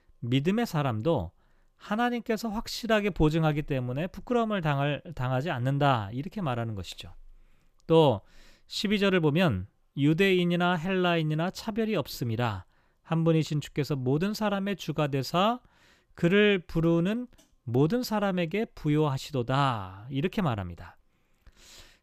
믿음의 사람도 하나님께서 확실하게 보증하기 때문에 부끄러움을 당할, 당하지 않는다. 이렇게 말하는 것이죠. 또 12절을 보면 유대인이나 헬라인이나 차별이 없습니다. 한 분이신 주께서 모든 사람의 주가 되사 그를 부르는 모든 사람에게 부여하시도다. 이렇게 말합니다.